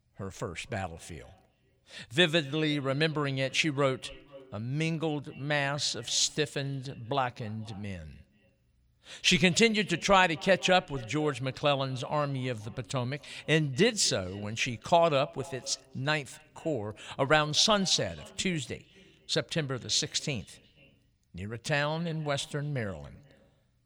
her first battlefield. Vividly remembering it, she wrote, A mingled mass of stiffened, blackened men. She continued to try to catch up with George McClellan's Army of the Potomac, and did so when she caught up with its Ninth Corps around sunset of Tuesday. September the 16th near a town in western maryland